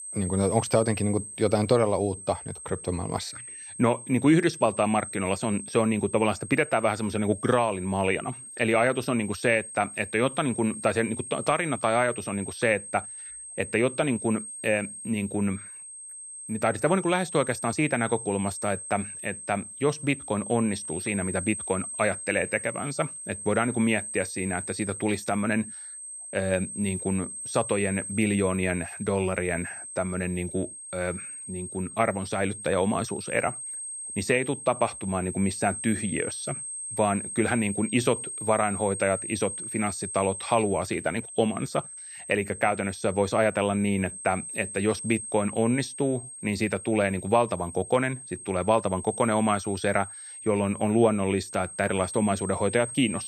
niin kuin, onko tämä jotenkin niin jotain todella uutta nyt kryptomaailmassa? No niin kuin Yhdysvaltain markkinoilla se on, se on niin kuin, tavallaan sitä pidetään vähän semmoisena niin kuin, graalin maljana. Eli ajatus on niin kuin se, että, että jotta niin kuin, tai se niin kuin tarina tai ajatus on niin kuin se, että että jotta niin kuin, niin kuin, niin, tai sitä voi niin lähestyä oikeastaan siitä näkökulmasta, että, että jos Bitcoin onnistuu siinä, mitä Bitcoin ajattelee tekevänsä, että voidaan niin miettiä siinä, että siitä tulisi tämmöinen ää, niin kuin satojen biljoonien dollarien niin kuin, ää, niin kuin arvonsäilyttäjäomaisuuserä, niin se ei tule tapahtumaan niin kuin missään tyhjiössä vaan kyllähän niin kuin isot varainhoitajat, isot finanssitalot haluaa siitä niin kuin omansa. Eli käytännössä voisi ajatella niin, että, että jos bitcoin onnistuu, niin siitä tulee niin kuin valtavan kokonen, sitten tulee valtavan kokonen omaisuuserä, jolloin on luonnollista, että erilaiset omaisuudenhoitajat